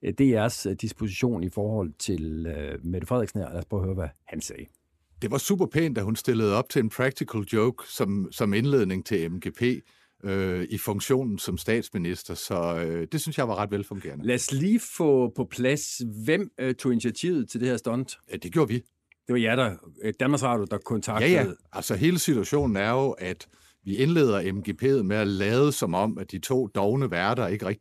deres disposition i forhold til Mette Frederiksen her. Lad os prøve at høre, hvad han sagde. Det var super pænt, at hun stillede op til en practical joke som, som indledning til MGP i funktionen som statsminister, så øh, det synes jeg var ret velfungerende. Lad os lige få på plads, hvem øh, tog initiativet til det her stunt? Ja, det gjorde vi. Det var jer, ja, Danmarks Radio, der kontaktede. Ja, ja. Altså hele situationen er jo, at vi indleder MGP'et med at lade som om, at de to dogne værter ikke